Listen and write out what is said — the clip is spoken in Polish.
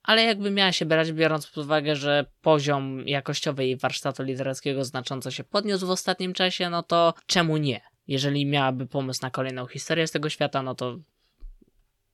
ale jakby miała się brać, biorąc pod uwagę, że poziom jakościowy warsztatu literackiego znacząco się podniósł w ostatnim czasie, no to czemu nie? Jeżeli miałaby pomysł na kolejną historię z tego świata, no to